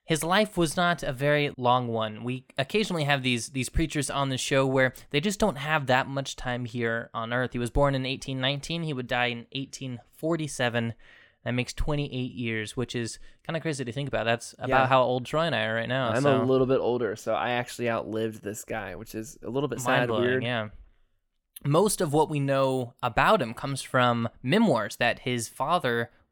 His life was not a very long one. We occasionally have these, these preachers on the show where they just don't have that much time here on earth. He was born in 1819. He would die in 1847. That makes 28 years, which is kind of crazy to think about. That's about yeah. how old Troy and I are right now. I'm so. a little bit older, so I actually outlived this guy, which is a little bit sad weird. Yeah. Most of what we know about him comes from memoirs that his father